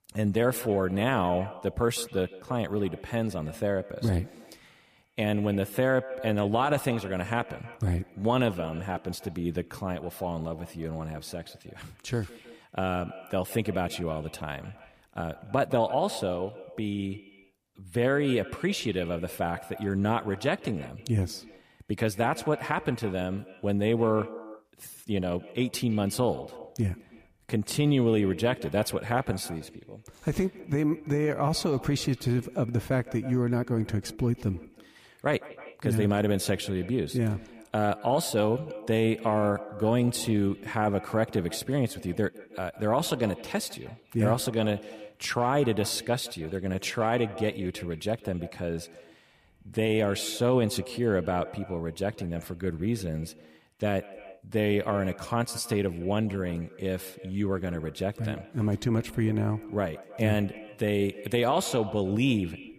and therefore, now the pers- the client, really depends on the therapist. Right. And when the therap- and a lot of things are going to happen. Right. One of them happens to be the client will fall in love with you and want to have sex with you. Sure. Um, they'll think about you all the time, uh, but they'll also be very appreciative of the fact that you're not rejecting them. Yes. Because that's what happened to them when they were, th- you know, 18 months old. Yeah continually rejected that's what happens to these people i think they they are also appreciative of the fact that you are not going to exploit them right because yeah. they might have been sexually abused yeah uh, also they are going to have a corrective experience with you they're uh, they're also going to test you yeah. they're also going to try to disgust you they're going to try to get you to reject them because they are so insecure about people rejecting them for good reasons that they are in a constant state of wondering if you are gonna reject right. them. Am I too much for you now? Right. Yeah. And they they also believe